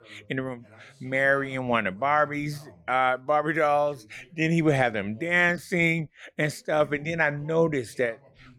in the room, marrying one of Barbie's uh Barbie dolls. Then he would have them dancing and stuff, and then I noticed that